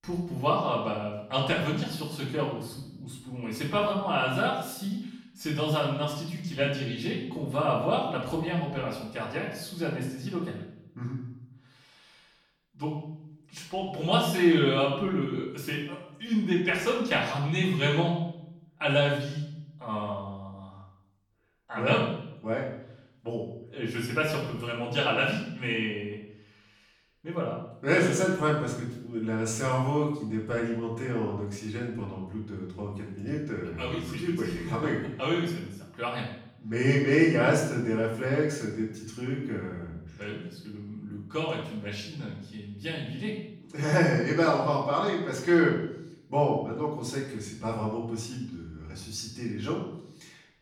pour pouvoir euh, bah, intervenir sur ce cœur ou, ou ce poumon. Et c'est pas vraiment un hasard si c'est dans un institut qu'il a dirigé qu'on va avoir la première opération cardiaque sous anesthésie locale. Mmh. Donc, je, pour, pour moi, c'est un peu le... C'est une des personnes qui a ramené vraiment à la vie un... un ouais, homme Ouais. Bon, je sais pas si on peut vraiment dire à la vie, mais... Mais voilà. Ouais, euh... C'est ça le problème, parce qu'un tu... cerveau qui n'est pas alimenté en oxygène pendant plus de 3 ou 4 minutes, ah il oui, est foutu, quoi, il est cramé. ah oui, oui, ça ne sert plus à rien. Mais, mais il reste des réflexes, des petits trucs. Oui, euh... parce que le, le corps est une machine qui est bien huilée. Eh bien, on va en parler, parce que, bon, maintenant qu'on sait que ce n'est pas vraiment possible de ressusciter les gens,